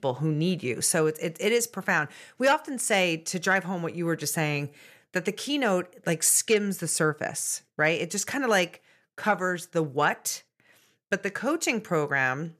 who need you, so it, it it is profound. We often say to drive home what you were just saying that the keynote like skims the surface, right? It just kind of like covers the what, but the coaching program,